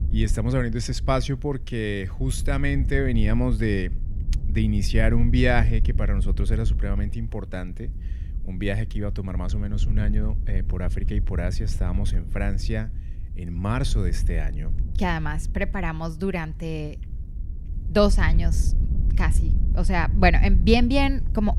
y estamos abriendo este espacio porque justamente veníamos de, de iniciar un viaje que para nosotros era supremamente importante, un viaje que iba a tomar más o menos un año eh, por África y por Asia, estábamos en Francia en marzo de este año. Que además preparamos durante dos años casi. O sea, bueno, en bien, bien, como